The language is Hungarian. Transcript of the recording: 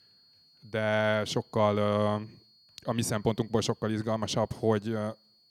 de sokkal. Ö, a mi szempontunkból sokkal izgalmasabb, hogy